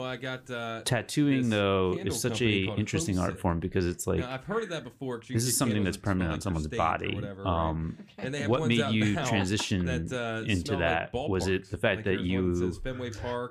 tattooing though is such a interesting art form because it's like this is something that's permanent on someone's body um what made you transition into that was it the fact that you